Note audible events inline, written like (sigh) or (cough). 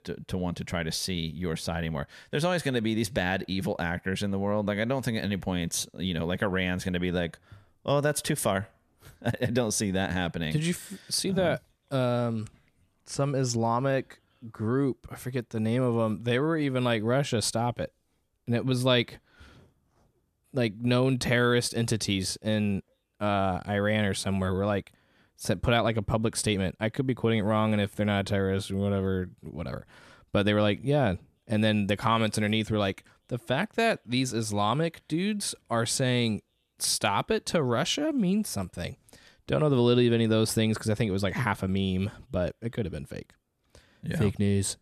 to to want to try to see your side anymore there's always going to be these bad evil actors in the world like i don't think at any point you know like iran's going to be like oh that's too far (laughs) i don't see that happening did you f- see uh, that um some islamic group i forget the name of them they were even like russia stop it and it was like like known terrorist entities in uh, Iran or somewhere were like said put out like a public statement. I could be quoting it wrong and if they're not a terrorist or whatever, whatever. But they were like, yeah. And then the comments underneath were like, the fact that these Islamic dudes are saying stop it to Russia means something. Don't know the validity of any of those things because I think it was like half a meme, but it could have been fake. Yeah. Fake news.